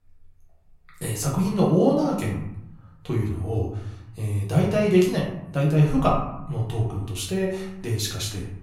。えー、作品のオーナー権というのを、大、え、体、ー、できない、大体不可のトークンとして電子化して